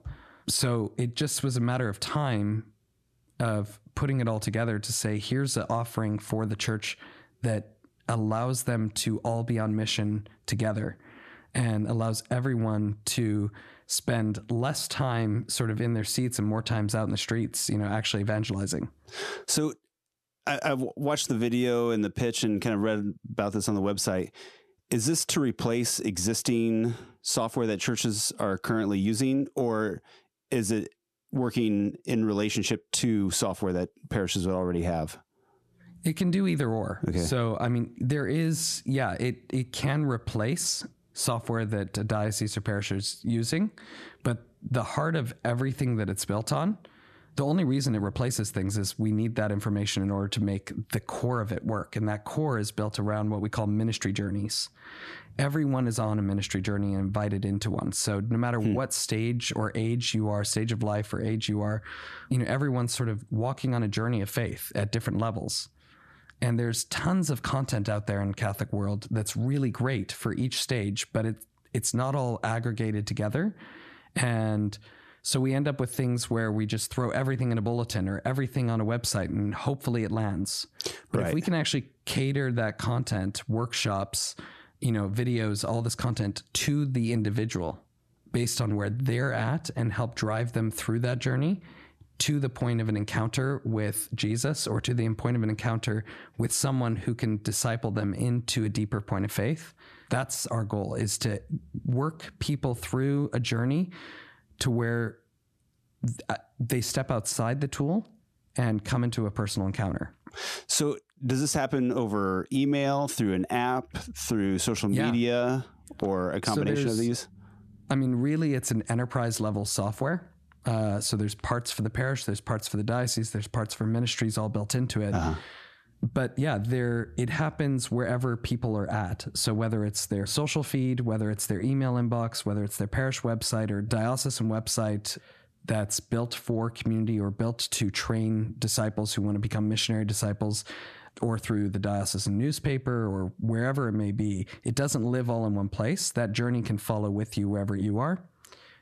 so it just was a matter of time of putting it all together to say, "Here's the offering for the church that allows them to all be on mission together, and allows everyone to spend less time sort of in their seats and more times out in the streets, you know, actually evangelizing." So, I, I've watched the video and the pitch, and kind of read about this on the website. Is this to replace existing? Software that churches are currently using, or is it working in relationship to software that parishes would already have? It can do either or. Okay. So, I mean, there is, yeah, it, it can replace software that a diocese or parish is using, but the heart of everything that it's built on, the only reason it replaces things is we need that information in order to make the core of it work. And that core is built around what we call ministry journeys. Everyone is on a ministry journey and invited into one. So no matter hmm. what stage or age you are, stage of life or age you are, you know everyone's sort of walking on a journey of faith at different levels. And there's tons of content out there in the Catholic world that's really great for each stage, but it's it's not all aggregated together. and so we end up with things where we just throw everything in a bulletin or everything on a website, and hopefully it lands. But right. if we can actually cater that content, workshops, you know videos all this content to the individual based on where they're at and help drive them through that journey to the point of an encounter with Jesus or to the point of an encounter with someone who can disciple them into a deeper point of faith that's our goal is to work people through a journey to where they step outside the tool and come into a personal encounter so does this happen over email through an app through social media yeah. or a combination so of these? I mean really it's an enterprise level software uh, so there's parts for the parish, there's parts for the diocese there's parts for ministries all built into it uh-huh. but yeah, there it happens wherever people are at so whether it's their social feed, whether it's their email inbox, whether it's their parish website or diocesan website that's built for community or built to train disciples who want to become missionary disciples. Or through the diocesan newspaper or wherever it may be. It doesn't live all in one place. That journey can follow with you wherever you are.